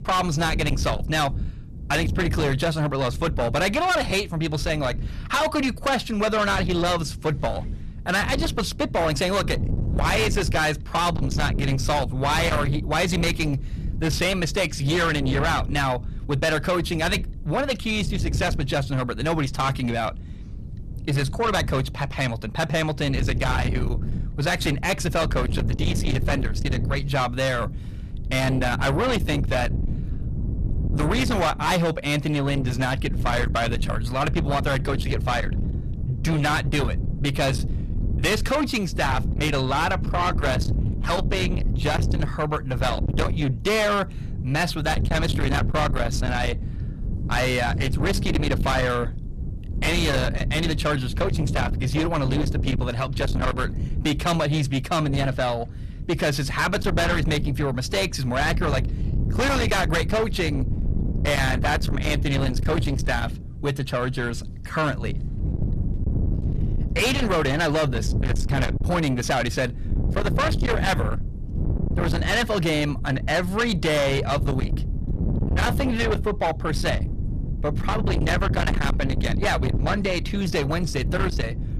problems not getting solved? Now, I think it's pretty clear Justin Herbert loves football, but I get a lot of hate from people saying, like, how could you question whether or not he loves football? And I, I just was spitballing, saying, look, why is this guy's problems not getting solved? Why are he why is he making the same mistakes year in and year out? Now, with better coaching, I think one of the keys to success with Justin Herbert that nobody's talking about is his quarterback coach Pep Hamilton. Pep Hamilton is a guy who was actually an XFL coach of the DC Defenders. He did a great job there. And uh, I really think that the reason why I hope Anthony Lynn does not get fired by the Chargers. A lot of people want their head coach to get fired. Do not do it because this coaching staff made a lot of progress helping justin herbert develop don't you dare mess with that chemistry and that progress and i, I uh, it's risky to me to fire any of, the, any of the chargers coaching staff because you don't want to lose the people that helped justin herbert become what he's become in the nfl because his habits are better he's making fewer mistakes he's more accurate like clearly got great coaching and that's from anthony lynn's coaching staff with the chargers currently Aiden wrote in. I love this. This kind of pointing this out. He said, "For the first year ever, there was an NFL game on every day of the week. Nothing to do with football per se, but probably never going to happen again." Yeah, we had Monday, Tuesday, Wednesday, Thursday,